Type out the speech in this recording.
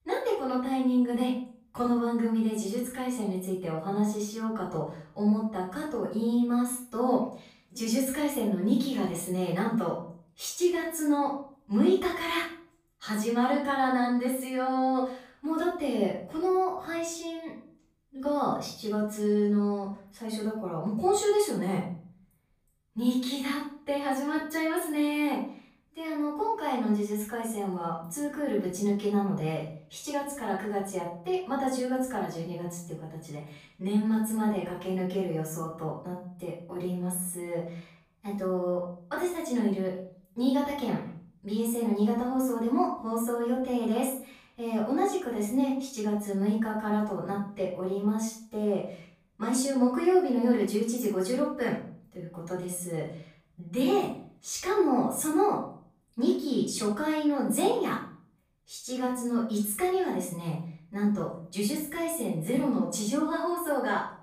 なんでこのタイミングでこの番組で呪術廻戦についてお話ししようかと思ったかと言いますと呪術廻戦の2期がですねなんと7月の6日から始まるからなんですよ。もうだってこのの配信が7月の最初だからもう今週ですよね2期だって始まっちゃいますねであの今回の事術回戦は2クールぶち抜けなので7月から9月やってまた10月から12月っていう形で年末まで駆け抜ける予想となっておりますえっと私たちのいる新潟県 b s の新潟放送でも放送予定です、えー、同じくですね7月6日からとなっておりまして毎週木曜日の夜十一時五十六分ということです。で、しかも、その二期初回の前夜、七月の五日にはですね。なんと、呪術回戦ゼロの地上波放送が